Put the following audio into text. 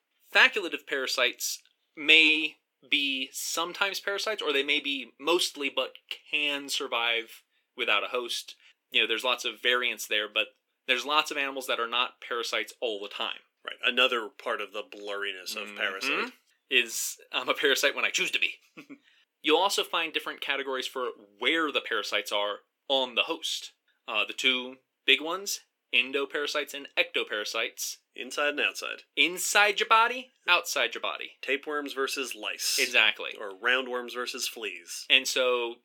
Facultative parasites may. Be sometimes parasites, or they may be mostly but can survive without a host. You know, there's lots of variants there, but there's lots of animals that are not parasites all the time. Right. Another part of the blurriness of mm-hmm. parasite is I'm a parasite when I choose to be. You'll also find different categories for where the parasites are on the host. Uh, the two big ones, endoparasites and ectoparasites. Inside and outside. Inside your body, outside your body. Tapeworms versus lice. Exactly. Or roundworms versus fleas. And so